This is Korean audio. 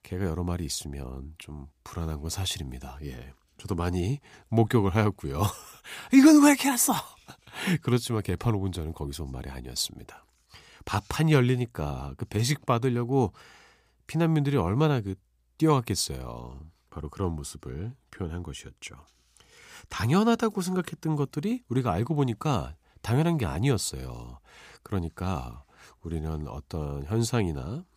개가 여러 마리 있으면 좀 불안한 건 사실입니다. 예. 저도 많이 목격을 하였고요. 이건 왜 이렇게 났어 그렇지만 개판 오군자는 거기서 말이 아니었습니다. 밥판이 열리니까 그 배식 받으려고 피난민들이 얼마나 그 뛰어갔겠어요. 바로 그런 모습을 표현한 것이었죠. 당연하다고 생각했던 것들이 우리가 알고 보니까 당연한 게 아니었어요. 그러니까 우리는 어떤 현상이나